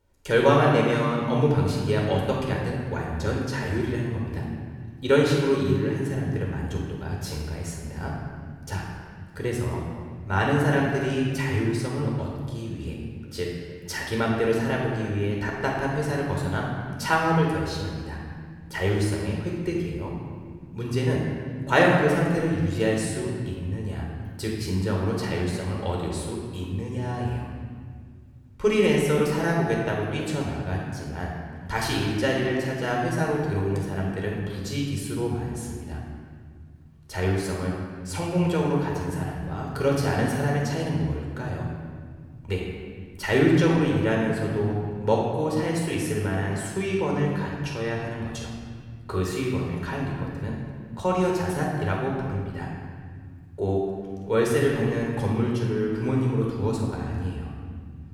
결과만 내면 업무 방식이야 어떻게 하든 완전 자율이라는 겁니다. 이런 식으로 일을 한 사람들은 만족도가 증가했습니다. 자, 그래서 많은 사람들이 자율성을 얻기 위해, 즉, 자기 마음대로 살아보기 위해 답답한 회사를 벗어나 창업을 결심합니다. 자율성의 획득이에요. 문제는 과연 그 상태를 유지할 수 있느냐, 즉, 진정으로 자율성을 얻을 수 있느냐예요. 프리랜서로 살아보겠다고 뛰쳐나갔지만, 다시 일자리를 찾아 회사로 들어오는 사람들은 부지 기수로 많습니다. 자율성을 성공적으로 가진 사람과 그렇지 않은 사람의 차이는 뭘까요? 자율적으로 일하면서도 먹고 살수 있을 만한 수입원을 갖춰야 하는 거죠. 그 수입원을 칼 뉴버트는 커리어 자산이라고 부릅니다. 꼭 월세를 받는 건물주를 부모님으로 두어서가 아니에요.